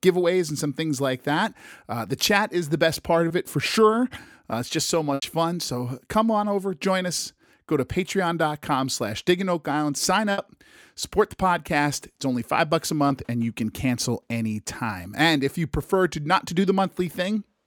giveaways and some things like that uh, the chat is the best part of it for sure uh, it's just so much fun so come on over join us go to patreon.com slash digging oak island, sign up, support the podcast. It's only five bucks a month and you can cancel any time. And if you prefer to not to do the monthly thing,